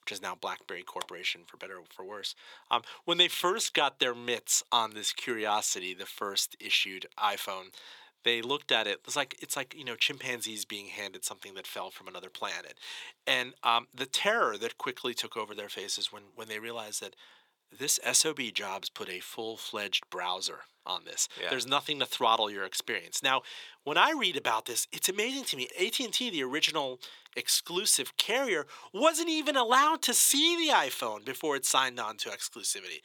which is now blackberry corporation for better or for worse um, when they first got their mitts on this curiosity the first issued iphone they looked at it. It's like it's like you know chimpanzees being handed something that fell from another planet, and um, the terror that quickly took over their faces when when they realized that this sob Jobs put a full-fledged browser on this. Yeah. There's nothing to throttle your experience. Now, when I read about this, it's amazing to me. AT&T, the original exclusive carrier wasn't even allowed to see the iphone before it signed on to exclusivity